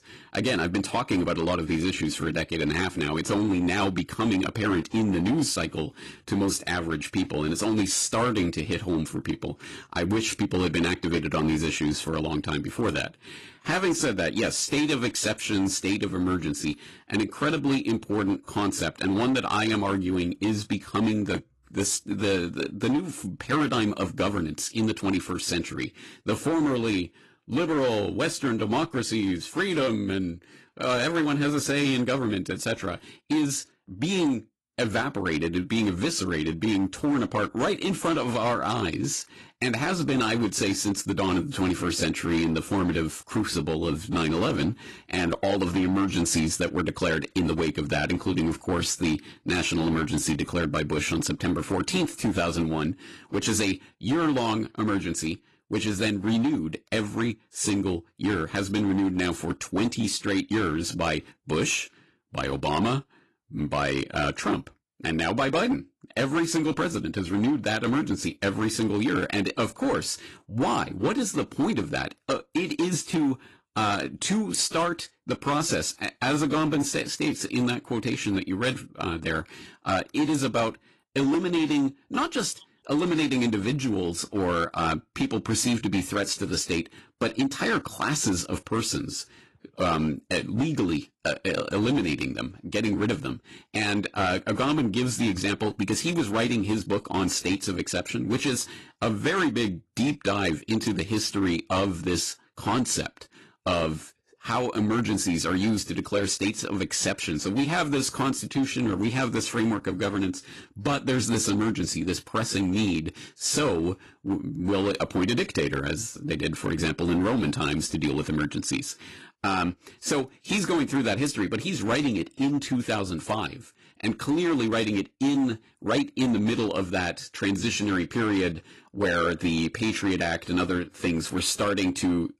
again, I've been talking about a lot of these issues for a decade and a half now. It's only now becoming apparent in the news cycle to most average people and it's only starting to hit home for people. I wish people had been activated on these issues for a long time before that. Having said that, yes, state of exception, state of emergency, an incredibly important concept and one that I am arguing is becoming the The the the new paradigm of governance in the twenty first century, the formerly liberal Western democracies, freedom and uh, everyone has a say in government, etc., is being. Evaporated and being eviscerated, being torn apart right in front of our eyes, and has been, I would say, since the dawn of the 21st century in the formative crucible of 9 11 and all of the emergencies that were declared in the wake of that, including, of course, the national emergency declared by Bush on September 14th, 2001, which is a year long emergency, which is then renewed every single year, has been renewed now for 20 straight years by Bush, by Obama. By uh, Trump and now by Biden, every single president has renewed that emergency every single year. And of course, why? What is the point of that? Uh, it is to uh, to start the process, as Agamben st- states in that quotation that you read uh, there. Uh, it is about eliminating not just eliminating individuals or uh, people perceived to be threats to the state, but entire classes of persons. Um, at legally uh, eliminating them, getting rid of them. And uh, Agamben gives the example because he was writing his book on states of exception, which is a very big, deep dive into the history of this concept of how emergencies are used to declare states of exception. So we have this constitution or we have this framework of governance, but there's this emergency, this pressing need. So we'll appoint a dictator, as they did, for example, in Roman times to deal with emergencies. Um, so he's going through that history, but he's writing it in 2005, and clearly writing it in, right in the middle of that transitionary period where the Patriot Act and other things were starting to